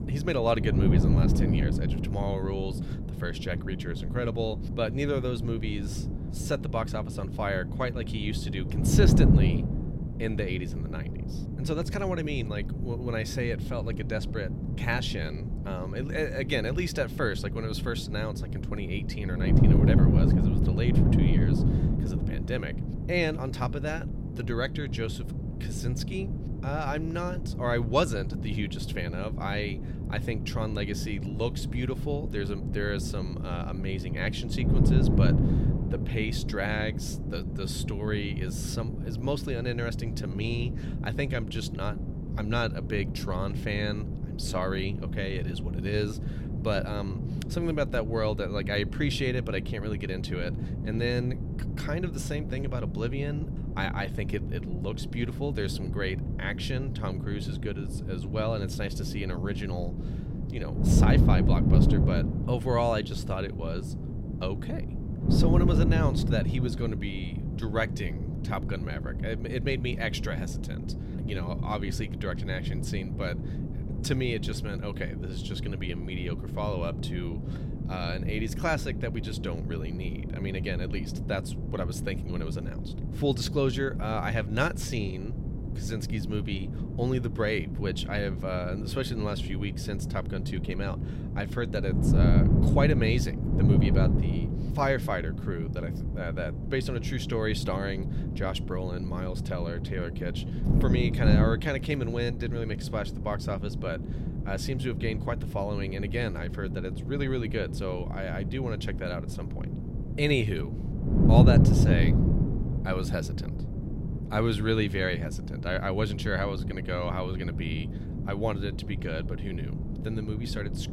he's made a lot of good movies in the last ten years: Edge of Tomorrow, Rules, The First Jack Reacher is incredible, but neither of those movies set the box office on fire quite like he used to do consistently in the 80s and the 90s and so that's kind of what i mean like w- when i say it felt like a desperate cash in Um, it, it, again at least at first like when it was first announced like in 2018 or 19 or whatever it was because it was delayed for two years because of the pandemic and on top of that the director joseph kaczynski uh, i'm not or i wasn't the hugest fan of I, I think tron legacy looks beautiful there's a there is some uh, amazing action sequences but the pace drags, the the story is some is mostly uninteresting to me. I think I'm just not I'm not a big Tron fan. I'm sorry, okay, it is what it is. But um, something about that world that like I appreciate it, but I can't really get into it. And then kind of the same thing about Oblivion. I, I think it it looks beautiful. There's some great action. Tom Cruise is good as as well, and it's nice to see an original, you know, sci-fi blockbuster, but overall I just thought it was okay. So, when it was announced that he was going to be directing Top Gun Maverick, it made me extra hesitant. You know, obviously, he could direct an action scene, but to me, it just meant, okay, this is just going to be a mediocre follow up to uh, an 80s classic that we just don't really need. I mean, again, at least that's what I was thinking when it was announced. Full disclosure uh, I have not seen. Kaczynski's movie, Only the Brave, which I have, uh, especially in the last few weeks since Top Gun Two came out, I've heard that it's uh, quite amazing. The movie about the firefighter crew that I th- uh, that based on a true story, starring Josh Brolin, Miles Teller, Taylor Kitsch. For me, kind of or kind of came and went, didn't really make a splash at the box office, but uh, seems to have gained quite the following. And again, I've heard that it's really, really good, so I, I do want to check that out at some point. Anywho, all that to say, I was hesitant i was really very hesitant i, I wasn't sure how it was going to go how it was going to be i wanted it to be good but who knew then the movie started sc-